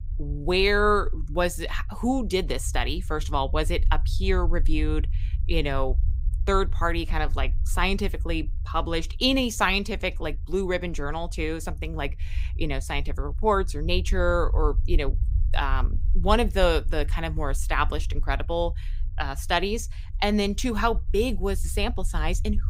where was it, who did this study. First of all, was it a peer reviewed, you know, third party kind of like scientifically published in a scientific like blue ribbon journal too? Something like you know Scientific Reports or Nature or you know um, one of the the kind of more established and credible. Uh, studies and then, two, how big was the sample size and